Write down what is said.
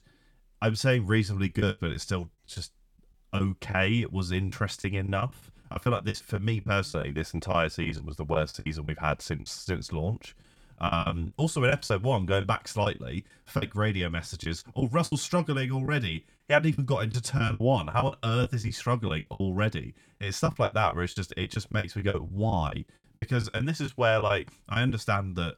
I'm saying reasonably good, but it's still just. Okay it was interesting enough. I feel like this for me personally, this entire season was the worst season we've had since since launch. Um also in episode one, going back slightly, fake radio messages, oh Russell's struggling already. He hadn't even got into turn one. How on earth is he struggling already? It's stuff like that where it's just it just makes me go, why? Because and this is where like I understand that